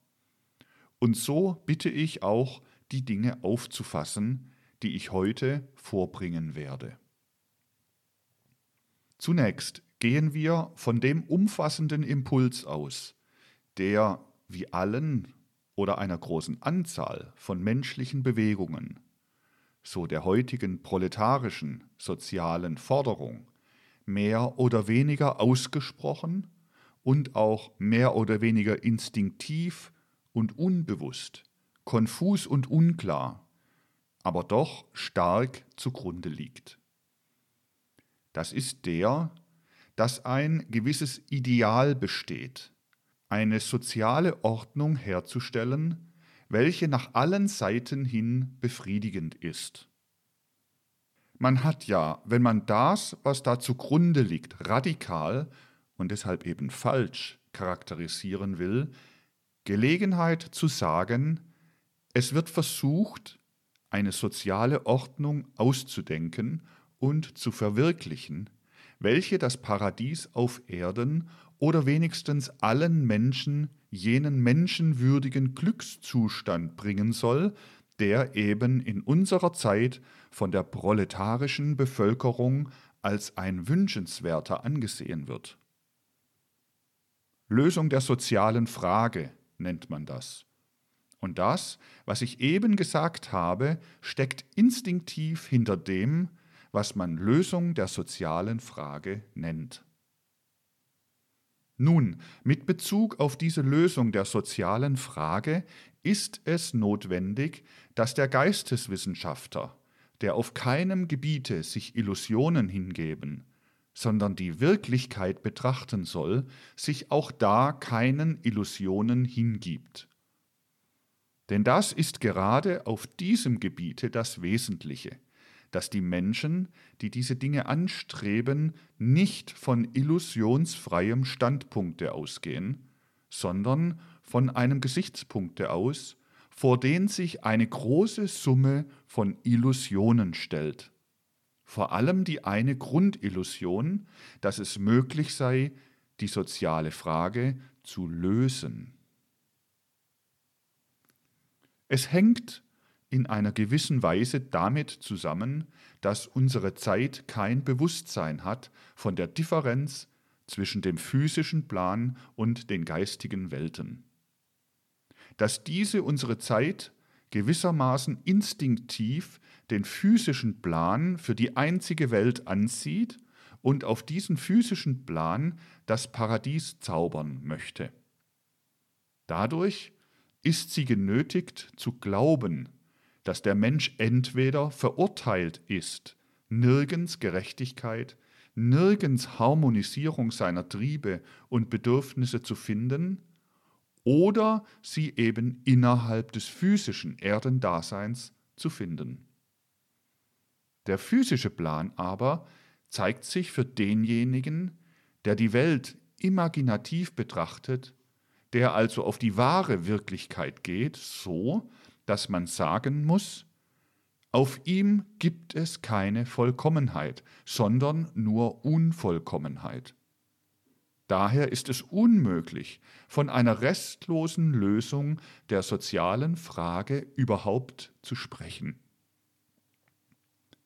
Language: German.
Und so bitte ich auch die Dinge aufzufassen, die ich heute vorbringen werde. Zunächst: gehen wir von dem umfassenden Impuls aus, der wie allen oder einer großen Anzahl von menschlichen Bewegungen, so der heutigen proletarischen sozialen Forderung, mehr oder weniger ausgesprochen und auch mehr oder weniger instinktiv und unbewusst, konfus und unklar, aber doch stark zugrunde liegt. Das ist der, dass ein gewisses Ideal besteht, eine soziale Ordnung herzustellen, welche nach allen Seiten hin befriedigend ist. Man hat ja, wenn man das, was da zugrunde liegt, radikal und deshalb eben falsch charakterisieren will, Gelegenheit zu sagen, es wird versucht, eine soziale Ordnung auszudenken und zu verwirklichen, welche das Paradies auf Erden oder wenigstens allen Menschen jenen menschenwürdigen Glückszustand bringen soll, der eben in unserer Zeit von der proletarischen Bevölkerung als ein wünschenswerter angesehen wird. Lösung der sozialen Frage nennt man das. Und das, was ich eben gesagt habe, steckt instinktiv hinter dem, was man Lösung der sozialen Frage nennt. Nun, mit Bezug auf diese Lösung der sozialen Frage ist es notwendig, dass der Geisteswissenschaftler, der auf keinem Gebiete sich Illusionen hingeben, sondern die Wirklichkeit betrachten soll, sich auch da keinen Illusionen hingibt. Denn das ist gerade auf diesem Gebiete das Wesentliche dass die Menschen, die diese Dinge anstreben, nicht von illusionsfreiem Standpunkte ausgehen, sondern von einem Gesichtspunkte aus, vor den sich eine große Summe von Illusionen stellt. Vor allem die eine Grundillusion, dass es möglich sei, die soziale Frage zu lösen. Es hängt in einer gewissen Weise damit zusammen, dass unsere Zeit kein Bewusstsein hat von der Differenz zwischen dem physischen Plan und den geistigen Welten. Dass diese unsere Zeit gewissermaßen instinktiv den physischen Plan für die einzige Welt ansieht und auf diesen physischen Plan das Paradies zaubern möchte. Dadurch ist sie genötigt zu glauben, dass der Mensch entweder verurteilt ist, nirgends Gerechtigkeit, nirgends Harmonisierung seiner Triebe und Bedürfnisse zu finden, oder sie eben innerhalb des physischen Erdendaseins zu finden. Der physische Plan aber zeigt sich für denjenigen, der die Welt imaginativ betrachtet, der also auf die wahre Wirklichkeit geht, so, dass man sagen muss, auf ihm gibt es keine Vollkommenheit, sondern nur Unvollkommenheit. Daher ist es unmöglich, von einer restlosen Lösung der sozialen Frage überhaupt zu sprechen.